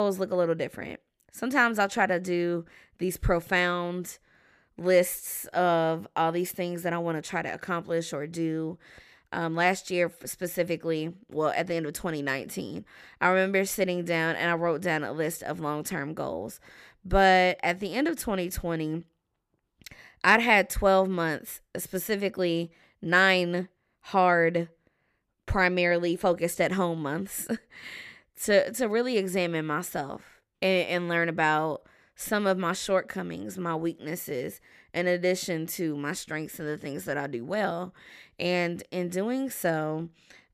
look a little different. Sometimes I'll try to do these profound lists of all these things that I want to try to accomplish or do. Um, last year, specifically, well, at the end of 2019, I remember sitting down and I wrote down a list of long term goals. But at the end of 2020, I'd had 12 months, specifically nine hard, primarily focused at home months, to, to really examine myself. And learn about some of my shortcomings, my weaknesses, in addition to my strengths and the things that I do well. And in doing so,